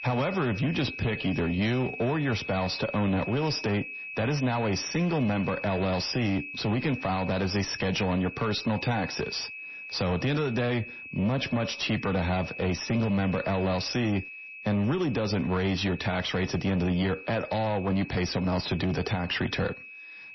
However, if you just pick either you or your spouse to own that real estate, that is now a single member LLC. So we can file that as a schedule on your personal taxes so at the end of the day much much cheaper to have a single member llc and really doesn't raise your tax rates at the end of the year at all when you pay someone else to do the tax return